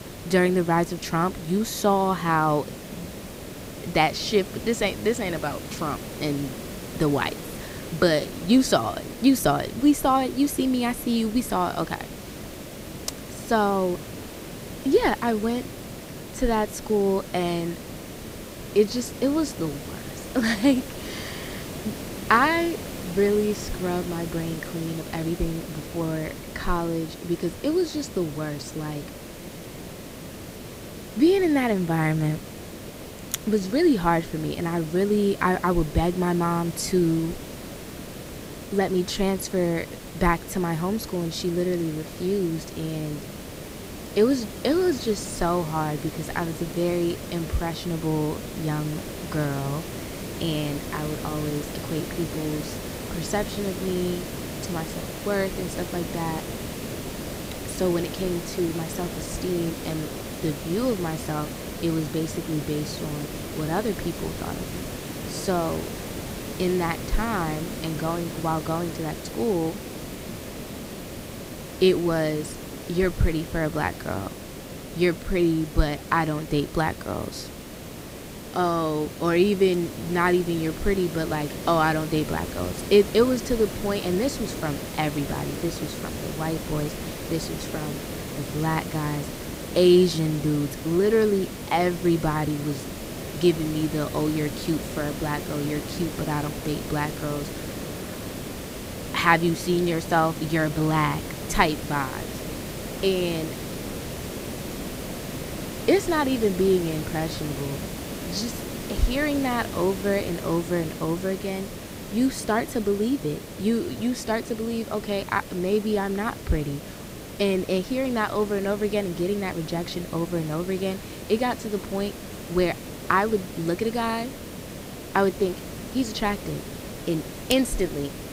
during the rise of trump you saw how that shift but this ain't this ain't about trump and the whites but you saw it you saw it we saw it you see me i see you we saw it okay so yeah, I went to that school and it just, it was the worst. Like, I really scrubbed my brain clean of everything before college because it was just the worst. Like, being in that environment was really hard for me. And I really, I, I would beg my mom to let me transfer back to my homeschool and she literally refused. And, it was it was just so hard because I was a very impressionable young girl and I would always equate people's perception of me to my self-worth and stuff like that. So when it came to my self-esteem and the view of myself, it was basically based on what other people thought of me. So in that time and going while going to that school, it was you're pretty for a black girl. You're pretty, but I don't date black girls. Oh, or even not even you're pretty, but like, oh, I don't date black girls. It, it was to the point, and this was from everybody. This was from the white boys. This was from the black guys, Asian dudes. Literally everybody was giving me the, oh, you're cute for a black girl. You're cute, but I don't date black girls. Have you seen yourself? You're black type vibes. And. It's not even being impressionable, just hearing that over and over and over again, you start to believe it, you you start to believe, OK, I, maybe I'm not pretty. And, and hearing that over and over again and getting that rejection over and over again, it got to the point where I would look at a guy, I would think he's attractive and instantly